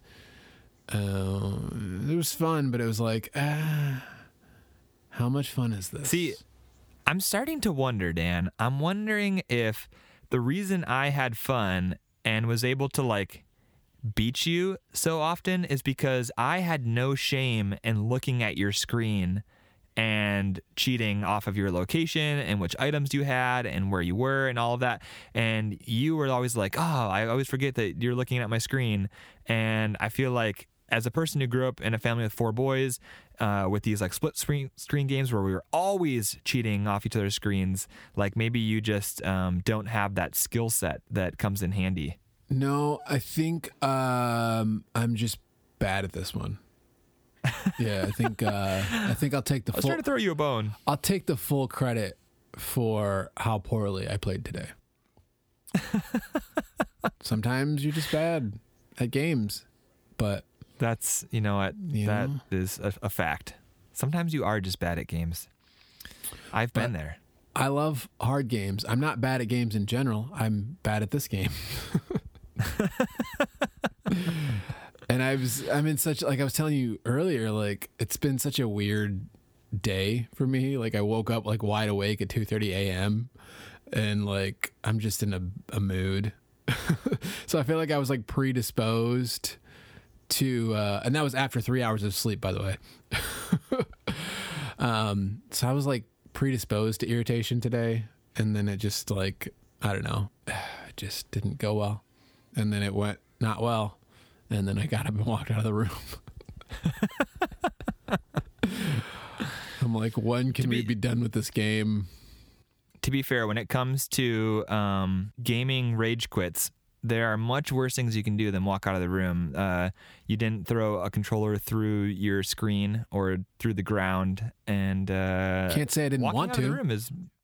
Um, it was fun, but it was like, ah, how much fun is this? See, I'm starting to wonder, Dan. I'm wondering if the reason I had fun and was able to like beat you so often is because I had no shame in looking at your screen. And cheating off of your location and which items you had and where you were and all of that. And you were always like, oh, I always forget that you're looking at my screen. And I feel like, as a person who grew up in a family with four boys, uh, with these like split screen, screen games where we were always cheating off each other's screens, like maybe you just um, don't have that skill set that comes in handy. No, I think um, I'm just bad at this one. yeah, I think uh, I think I'll take the. I was full, trying to throw you a bone. I'll take the full credit for how poorly I played today. Sometimes you're just bad at games, but that's you know what that know? is a, a fact. Sometimes you are just bad at games. I've but been there. I love hard games. I'm not bad at games in general. I'm bad at this game. and i was i'm in such like i was telling you earlier like it's been such a weird day for me like i woke up like wide awake at 2.30 a.m. and like i'm just in a, a mood so i feel like i was like predisposed to uh and that was after three hours of sleep by the way um so i was like predisposed to irritation today and then it just like i don't know it just didn't go well and then it went not well and then I got up and walked out of the room. I'm like, when can be, we be done with this game? To be fair, when it comes to um, gaming rage quits, there are much worse things you can do than walk out of the room. Uh, you didn't throw a controller through your screen or through the ground, and... Uh, Can't say I didn't want to. out of the room is...